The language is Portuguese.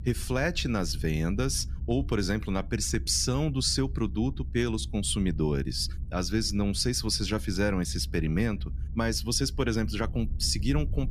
reflete nas vendas ou por exemplo na percepção do seu produto pelos consumidores? Às vezes não sei se vocês já fizeram esse experimento, mas vocês, por exemplo, já conseguiram